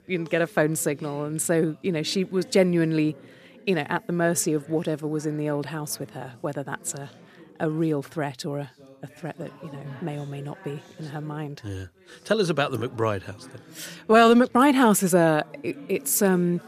you know, get a phone signal. And so, you know, she was genuinely, you know, at the mercy of whatever was in the old house with her, whether that's a, a real threat or a. A threat that you know may or may not be in her mind. Yeah, tell us about the McBride House then. Well, the McBride House is a it, it's um,